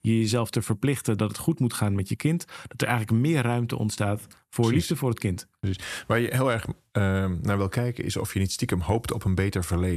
jezelf te verplichten dat het goed moet gaan met je kind, dat er eigenlijk meer ruimte ontstaat voor Exist. liefde voor het kind. Exist. Waar je heel erg uh, naar wil kijken is of je niet stiekem hoopt op een beter